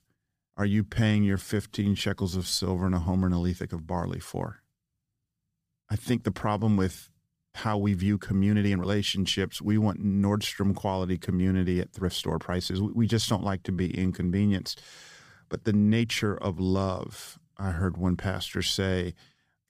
are you paying your 15 shekels of silver and a Homer and a Lethic of barley for? I think the problem with how we view community and relationships, we want Nordstrom quality community at thrift store prices. We just don't like to be inconvenienced. But the nature of love, I heard one pastor say,